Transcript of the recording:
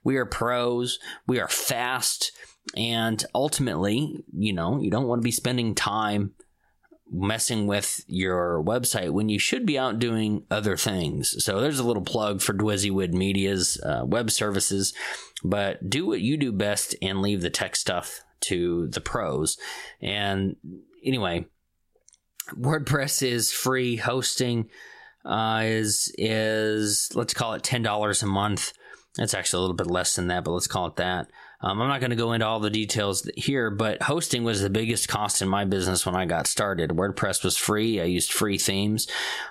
We are pros, we are fast and ultimately you know you don't want to be spending time messing with your website when you should be out doing other things so there's a little plug for dwizywood media's uh, web services but do what you do best and leave the tech stuff to the pros and anyway wordpress is free hosting uh, is is let's call it $10 a month it's actually a little bit less than that but let's call it that um, I'm not going to go into all the details here, but hosting was the biggest cost in my business when I got started. WordPress was free. I used free themes,